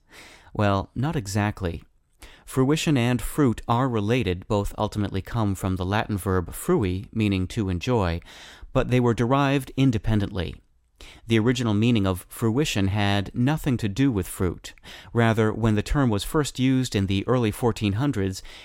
Well, not exactly. Fruition and fruit are related, both ultimately come from the Latin verb frui, meaning to enjoy, but they were derived independently. The original meaning of fruition had nothing to do with fruit. Rather, when the term was first used in the early 1400s,